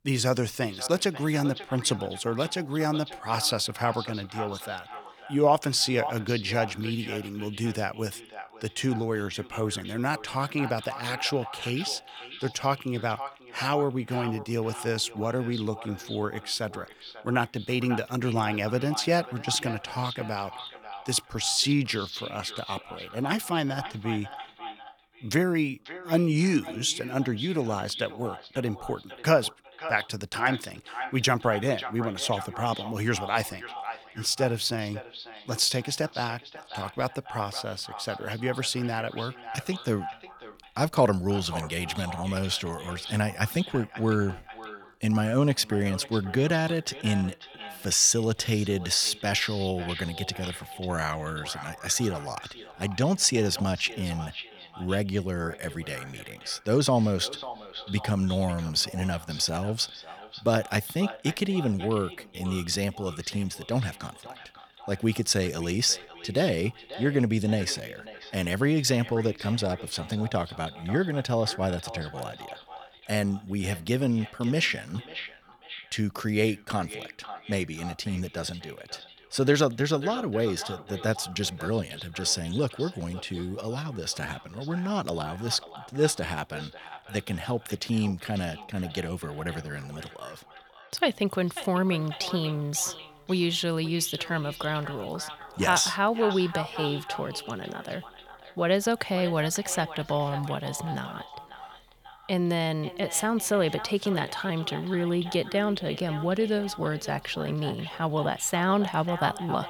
these other things. Let's agree on the principles or let's agree on the process of how we're going to deal with that." You often see a, a good judge mediating. We'll do that with the two lawyers opposing. They're not talking about the actual case. They're talking about how are we going to deal with this? What are we looking for, etc. We're not debating the underlying evidence yet. We're just going to talk about this procedure for us to operate, and I find that to be very unused and underutilized at work, but important. Because back to the time thing, we jump right in. We want to solve the problem. Well, here's what I think. Instead of saying, "Let's take a step back," let's talk about the process, etc. Have you ever seen that at work? I think the I've called them rules of engagement, almost. Or, or and I, I think we're we're. In my own experience, we're good at it in facilitated special. We're going to get together for four hours. And I, I see it a lot. I don't see it as much in regular, everyday meetings. Those almost become norms in and of themselves. But I think it could even work in the example of the teams that don't have conflict. Like we could say, Elise, today you're going to be the naysayer. And every example that comes up of something we talk about, you're going to tell us why that's a terrible idea. And we have given permission to create conflict, maybe in a team that doesn't do it. So there's a there's a lot of ways to that. That's just brilliant of just saying, look, we're going to allow this to happen, or we're not allow this this to happen. That can help the team kind of kind of get over whatever they're in the middle of. So I think when forming teams, we usually use the term of ground rules. Yes. Uh, how will we behave towards one another? What is okay? What is acceptable? And what is not? And then it sounds silly, but taking that time to really get down to, again, what do those words actually mean? How will that sound? How will that